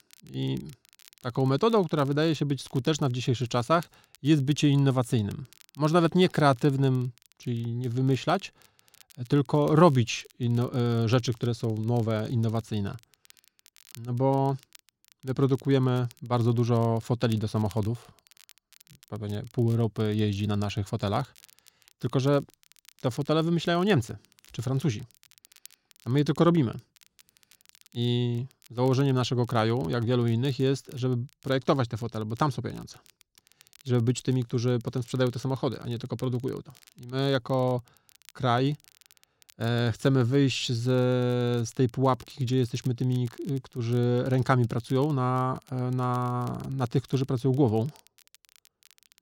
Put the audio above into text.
I taką metodą, która wydaje się być skuteczna w dzisiejszych czasach, jest bycie innowacyjnym. Można nawet nie kreatywnym, czyli nie wymyślać, tylko robić inno- rzeczy, które są nowe, innowacyjne. No bo my produkujemy bardzo dużo foteli do samochodów. Pewnie pół Europy jeździ na naszych fotelach, tylko że te fotele wymyślają Niemcy czy Francuzi. A my je tylko robimy. I założeniem naszego kraju, jak wielu innych, jest, żeby projektować te fotele, bo tam są pieniądze. Żeby być tymi, którzy potem sprzedają te samochody, a nie tylko produkują to. I my jako kraj. Chcemy wyjść z, z tej pułapki, gdzie jesteśmy tymi, którzy rękami pracują, na, na, na tych, którzy pracują głową.